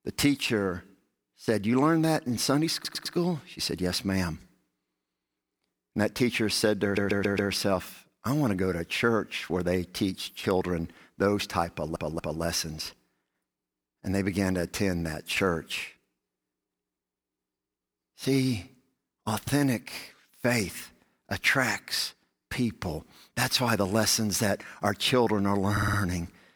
The teacher said, You learned that in Sunday school? She said, Yes, ma'am. And that teacher said to herself, I want to go to a church where they teach children those type of lessons. And they began to attend that church. See, authentic faith attracts people. That's why the lessons that our children are learning